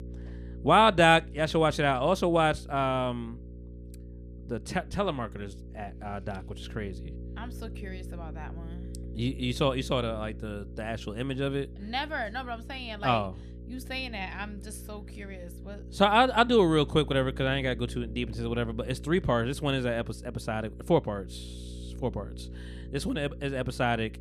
wild doc, y'all should watch it out. I Also, watch um the te- telemarketers at uh doc, which is crazy. I'm so curious about that one. You, you saw, you saw the like the the actual image of it. Never, no. But I'm saying like. Oh. You saying that I'm just so curious. What? So I will do it real quick, whatever, because I ain't gotta go too deep into whatever. But it's three parts. This one is an episodic. Four parts. Four parts. This one is episodic,